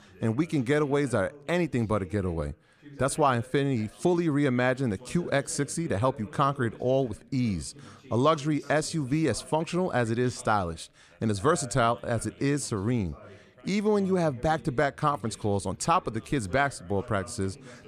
and weekend getaways are anything but a getaway. That's why Infinity fully reimagined the QX60 to help you conquer it all with ease. A luxury SUV as functional as it is stylish, and as versatile as it is serene. Even when you have back-to-back conference calls on top of the kids' basketball practices,